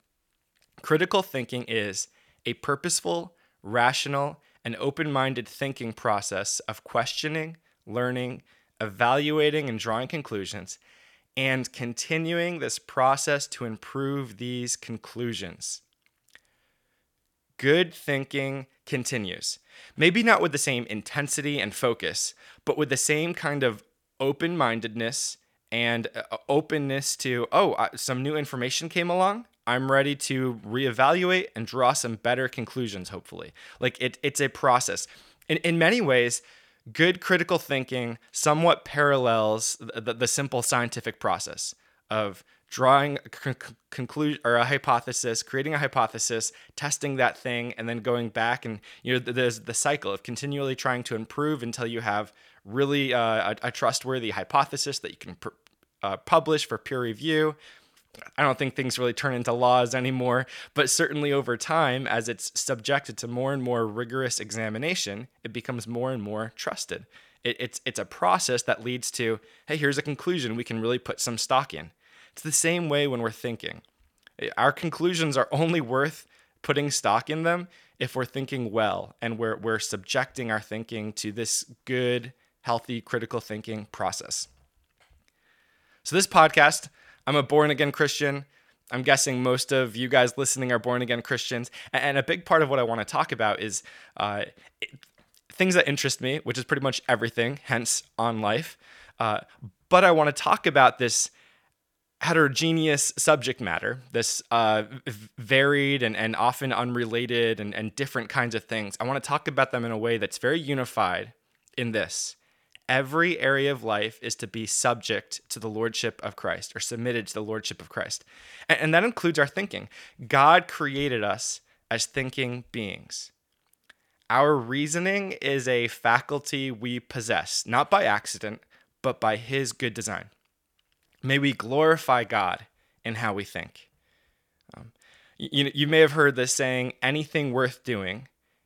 Critical thinking is a purposeful, rational, and open minded thinking process of questioning, learning, evaluating, and drawing conclusions. And continuing this process to improve these conclusions. Good thinking continues. Maybe not with the same intensity and focus, but with the same kind of open mindedness and uh, openness to, oh, I, some new information came along. I'm ready to reevaluate and draw some better conclusions, hopefully. Like it, it's a process. In, in many ways, Good critical thinking somewhat parallels the, the, the simple scientific process of drawing a conclusion or a hypothesis, creating a hypothesis, testing that thing, and then going back and you know there's the cycle of continually trying to improve until you have really uh, a, a trustworthy hypothesis that you can pr- uh, publish for peer review. I don't think things really turn into laws anymore, but certainly over time, as it's subjected to more and more rigorous examination, it becomes more and more trusted. It, it's It's a process that leads to, hey, here's a conclusion we can really put some stock in. It's the same way when we're thinking. Our conclusions are only worth putting stock in them if we're thinking well, and we're we're subjecting our thinking to this good, healthy critical thinking process. So this podcast, I'm a born again Christian. I'm guessing most of you guys listening are born again Christians. And a big part of what I want to talk about is uh, things that interest me, which is pretty much everything, hence, on life. Uh, but I want to talk about this heterogeneous subject matter, this uh, varied and, and often unrelated and, and different kinds of things. I want to talk about them in a way that's very unified in this. Every area of life is to be subject to the Lordship of Christ or submitted to the Lordship of Christ. And, and that includes our thinking. God created us as thinking beings. Our reasoning is a faculty we possess, not by accident, but by his good design. May we glorify God in how we think. Um, you, you may have heard this saying anything worth doing